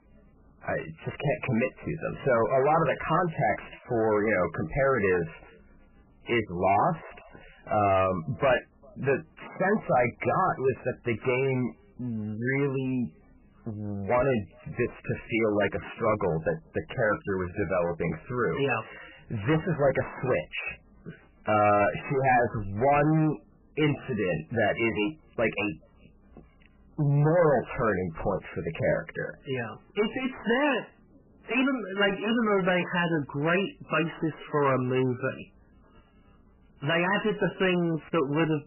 I just can't commit to them. So a lot of the context for, you know, comparative. Is lost, um, but the sense I got was that the game really wanted this to feel like a struggle that the character was developing through. Yeah, this is like a switch. Uh, she has one incident that is a like a moral turning point for the character. Yeah, it's it's there. Even like even though they had a great basis for a movie. They added the things that would have